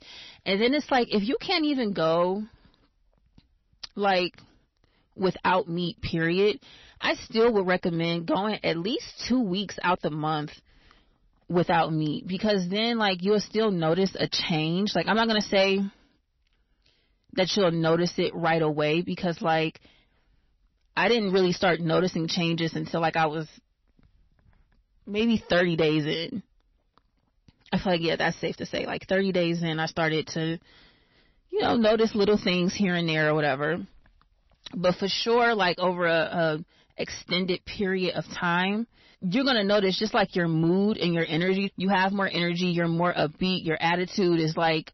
And then it's like if you can't even go like without meat, period, I still would recommend going at least 2 weeks out the month without meat because then like you'll still notice a change. Like I'm not going to say that you'll notice it right away because like I didn't really start noticing changes until like I was maybe 30 days in i feel like yeah that's safe to say like 30 days in i started to you know notice little things here and there or whatever but for sure like over a, a extended period of time you're going to notice just like your mood and your energy you have more energy you're more upbeat your attitude is like